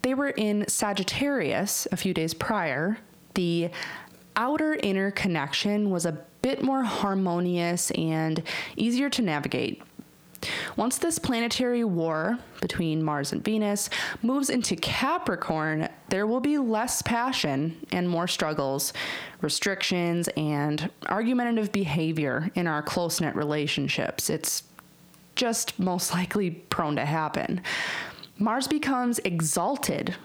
they were in Sagittarius a few days prior, the outer inner connection was a bit more harmonious and easier to navigate. Once this planetary war between Mars and Venus moves into Capricorn, there will be less passion and more struggles. Restrictions and argumentative behavior in our close knit relationships. It's just most likely prone to happen. Mars becomes exalted